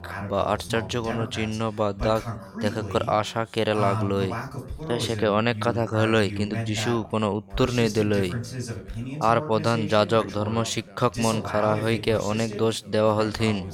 বা আশ্চর্য কোনো চিহ্ন বা দাগ দেখ আশা কেড়ে সে সেকে অনেক কথা কলই কিন্তু যিশু কোনো উত্তর নেই দেলই। আর প্রধান যাজক ধর্ম শিক্ষক মন খাড়া হইকে অনেক দোষ দেওয়া হলথিন